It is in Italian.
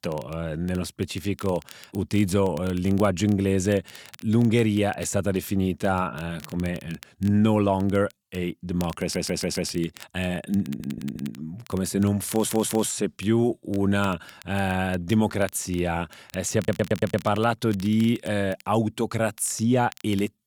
Eh, nello specifico, utilizzo il eh, linguaggio inglese, l'Ungheria è stata definita eh, come no longer e democracy eh, come se non fosse più una eh, democrazia. Eh, si è parlato di eh, autocrazia